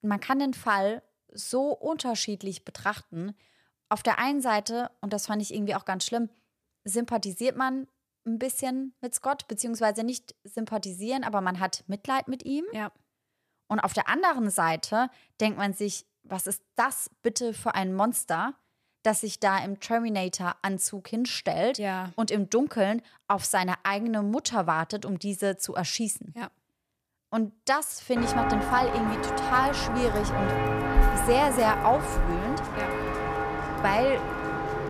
man kann den Fall so unterschiedlich betrachten. Auf der einen Seite, und das fand ich irgendwie auch ganz schlimm, sympathisiert man ein bisschen mit Scott, beziehungsweise nicht sympathisieren, aber man hat Mitleid mit ihm. Ja. Und auf der anderen Seite denkt man sich, was ist das bitte für ein Monster, das sich da im Terminator-Anzug hinstellt ja. und im Dunkeln auf seine eigene Mutter wartet, um diese zu erschießen. Ja. Und das finde ich macht den Fall irgendwie total schwierig und sehr, sehr aufwühlend, ja. weil